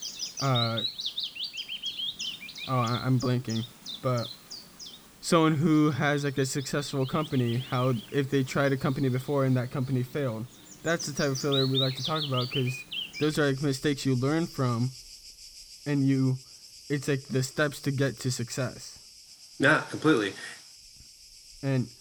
uh, oh, I'm blanking, but someone who has like a successful company, how if they tried a company before and that company failed, that's the type of failure we like to talk about because those are like mistakes you learn from, and you it's like the steps to get to success nah yeah, completely and